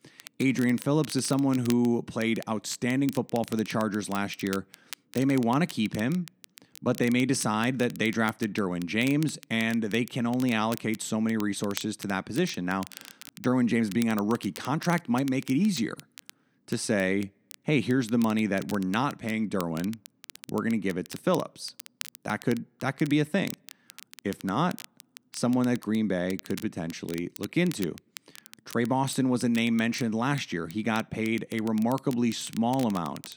Adrian Phillips is someone who played outstanding football for the Chargers last year. They may want to keep him. But they may decide that they drafted Derwin James and they can only allocate so many resources to that position. Now, Derwin James being on a rookie contract might make it easier to say, hey, here's the money that we're not paying Derwin. We're going to give it to Phillips. That could that could be a thing. If not, someone that Green Bay could potentially look into. Trey Boston was a name mentioned last year. He got paid a remarkably small amount.